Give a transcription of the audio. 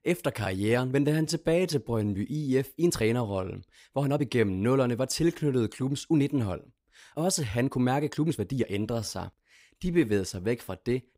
Efter karrieren vendte han tilbage til Brøndby IF i en trænerrolle, hvor han op igennem nullerne var tilknyttet klubbens U19-hold. Og også han kunne mærke, at klubbens værdier ændre sig. De bevægede sig væk fra det,